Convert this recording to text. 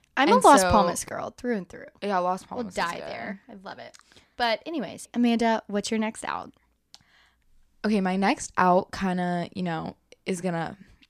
I'm and a Las so, Palmas girl through and through. Yeah, Lost Palmas I'll we'll die is good. there. I love it. But, anyways, Amanda, what's your next out? Okay, my next out kind of, you know, is going to.